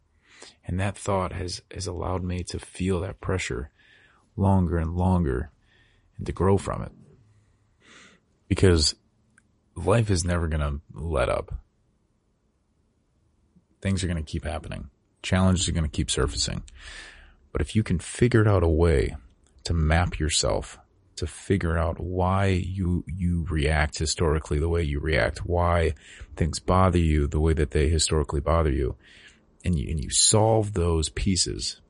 and that thought has has allowed me to feel that pressure longer and longer and to grow from it because life is never going to let up things are going to keep happening challenges are going to keep surfacing but if you can figure out a way to map yourself to figure out why you you react historically the way you react why things bother you the way that they historically bother you and you, and you solve those pieces